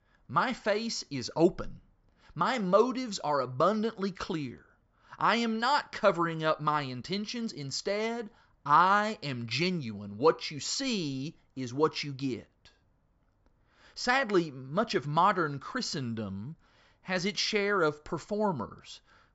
my face is open, my motives are abundantly clear. I am not covering up my intentions. Instead, I am genuine. What you see is what you get. Sadly, much of modern Christendom has its share of performers